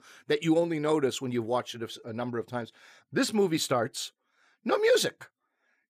that you only notice when you've watched it a number of times. This movie starts, no music.